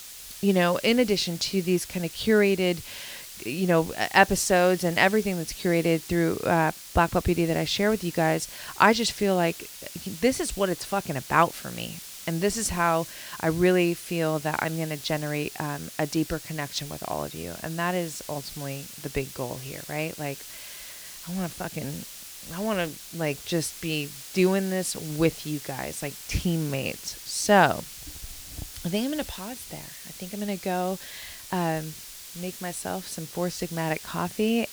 you know in addition to these kind of curated you know episodes and everything that's curated through uh, black beauty that i share with you guys i just feel like this is what it's fucking about for me and this is how i really feel that i'm going to generate um, a deeper connection with all of you and that is ultimately the big goal here right like i want to fucking i want to like just be doing this with you guys like teammates so I think I'm going to pause there. I think I'm going to go um, make myself some four sigmatic coffee